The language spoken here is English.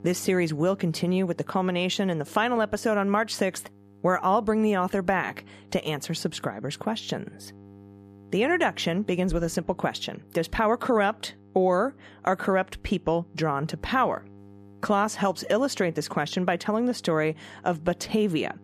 this series will continue with the culmination in the final episode on march 6th where i'll bring the author back to answer subscribers questions the introduction begins with a simple question does power corrupt or are corrupt people drawn to power klaus helps illustrate this question by telling the story of batavia